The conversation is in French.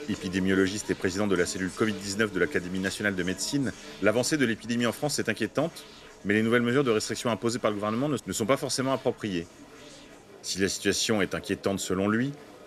épidémiologiste et président de la cellule Covid-19 de l'Académie nationale de médecine, l'avancée de l'épidémie en France est inquiétante, mais les nouvelles mesures de restriction imposées par le gouvernement ne sont pas forcément appropriées. Si la situation est inquiétante selon lui,